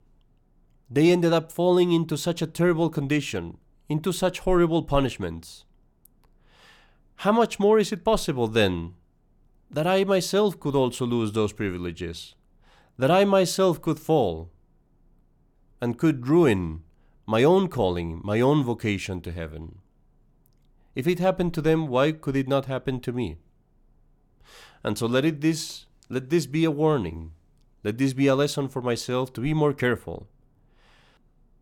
they ended up falling into such a terrible condition, into such horrible punishments, how much more is it possible then that I myself could also lose those privileges, that I myself could fall and could ruin my own calling, my own vocation to heaven? If it happened to them, why could it not happen to me? And so let, it this, let this be a warning, let this be a lesson for myself to be more careful.